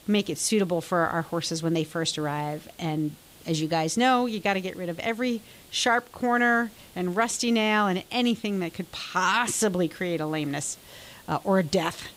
make it suitable for our horses when they first arrive. And as you guys know, you got to get rid of every sharp corner and rusty nail and anything that could possibly create a lameness uh, or a death.